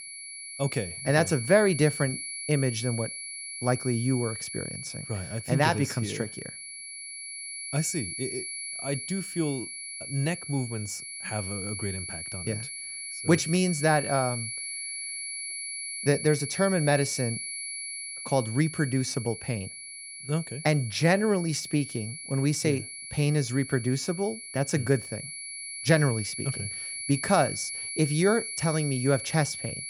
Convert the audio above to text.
Okay, and okay. that's a very different image than what likely you were experiencing, right? I think and that becomes trickier. I see. It, it, I do feel. Neck movements have a great impact on yeah. it, so. which means that um, that there's a term in medicine called reproducible pain. Okay. And generally speaking, when we say yeah. pain is reproducible, that's a good thing. Generally speaking, okay. because if you're telling me you have chest pain,